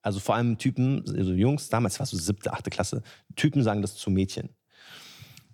Also vor allem Typen, so also Jungs, damals war es so siebte, achte Klasse. Typen sagen das zu Mädchen.